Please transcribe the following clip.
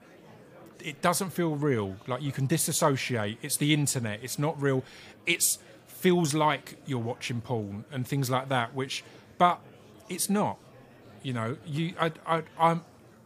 it doesn't feel real like you can disassociate it's the internet it's not real It's feels like you're watching porn and things like that which but it's not you know you i, I i'm